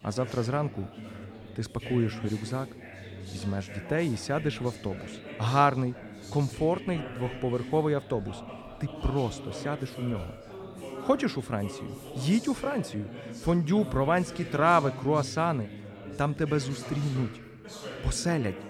А завтра зранку ти спакуєш рюкзак, візьмеш дітей і сядеш в автобус. Гарний. Комфортний двохповерховий автобус, ти просто сядеш у нього. Хочеш у Францію? Їдь у Францію, фондю, прованські трави, круасани, там тебе зустрінуть. Поселять,